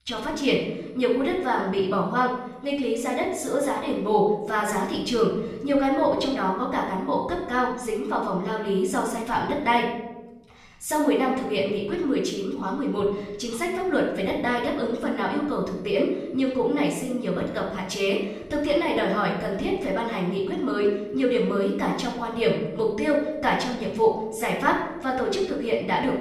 cho phát triển. Nhiều khu đất vàng bị bỏ hoang nghịch lý giá đất giữa giá đền bù và giá thị trường nhiều cán bộ trong đó có cả cán bộ cấp cao dính vào vòng lao lý do sai phạm đất đai sau 10 năm thực hiện nghị quyết 19 khóa 11, chính sách pháp luật về đất đai đáp ứng phần nào yêu cầu thực tiễn nhưng cũng nảy sinh nhiều bất cập hạn chế. Thực tiễn này đòi hỏi cần thiết phải ban hành nghị quyết mới, nhiều điểm mới cả trong quan điểm, mục tiêu, cả trong nhiệm vụ, giải pháp và tổ chức thực hiện đã được